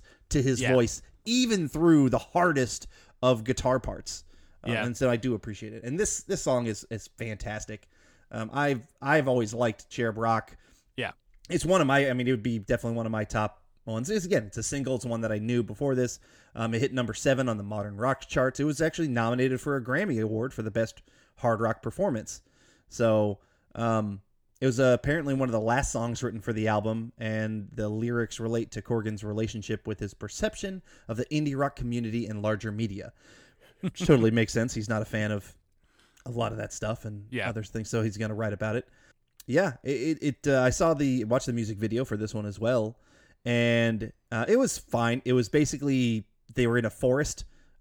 to his yeah. voice even through the hardest of guitar parts. Um, yeah. and so I do appreciate it. And this this song is is fantastic. Um, I've I've always liked Cherub Rock. Yeah, it's one of my. I mean, it would be definitely one of my top ones. It's, again, it's a single. It's one that I knew before this. Um, it hit number seven on the modern rock charts. It was actually nominated for a Grammy Award for the best hard rock performance. So. Um, it was uh, apparently one of the last songs written for the album, and the lyrics relate to Corgan's relationship with his perception of the indie rock community and larger media. Which totally makes sense. He's not a fan of a lot of that stuff, and yeah. others think so. He's gonna write about it. Yeah, it. it uh, I saw the watch the music video for this one as well, and uh, it was fine. It was basically they were in a forest. Uh,